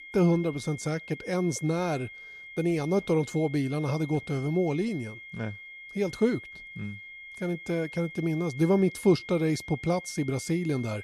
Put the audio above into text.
100% säkert ens när den ena av de två bilarna hade gått över mållinjen. Nej. Helt sjukt. Mm. Jag kan inte, kan inte minnas. Det var mitt första race på plats i Brasilien. där.